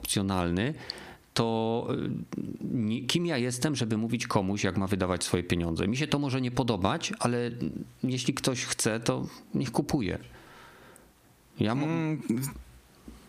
to kim ja jestem, żeby mówić komuś, jak ma wydawać swoje pieniądze? Mi się to może nie podobać, ale jeśli ktoś chce, to niech kupuje. Ja mogę.